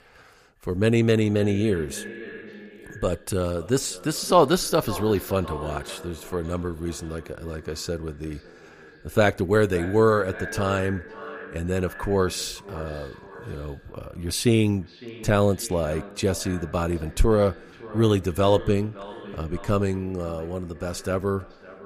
for many, many, many years. But uh, this, this is all this stuff is really fun to watch. There's for a number of reasons like like I said with the, the fact of where they were at the time. And then of course, uh, you know, uh, you're seeing talents like Jesse, the Body Ventura really developing, uh, becoming uh, one of the best ever.